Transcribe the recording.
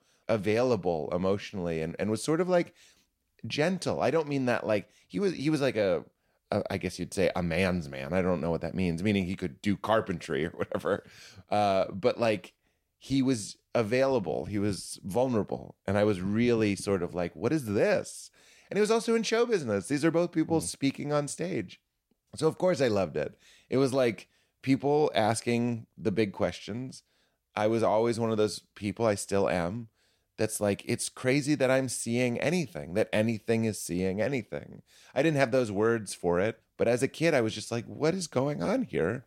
available emotionally and, and was sort of like gentle. I don't mean that like he was, he was like a, a, I guess you'd say a man's man. I don't know what that means. Meaning he could do carpentry or whatever. Uh, but like, he was available. He was vulnerable. And I was really sort of like, what is this? And he was also in show business. These are both people mm. speaking on stage. So, of course, I loved it. It was like people asking the big questions. I was always one of those people, I still am, that's like, it's crazy that I'm seeing anything, that anything is seeing anything. I didn't have those words for it. But as a kid, I was just like, what is going on here?